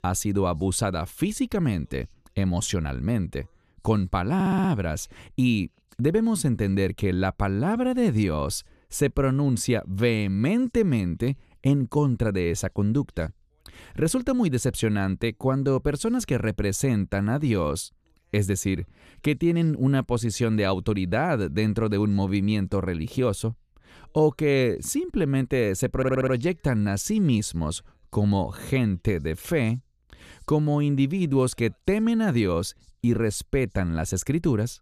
ha sido abusada físicamente, emocionalmente, con palabras, y debemos entender que la palabra de Dios se pronuncia vehementemente en contra de esa conducta. Resulta muy decepcionante cuando personas que representan a Dios, es decir, que tienen una posición de autoridad dentro de un movimiento religioso, o que simplemente se proyectan a sí mismos como gente de fe, como individuos que temen a Dios y respetan las escrituras,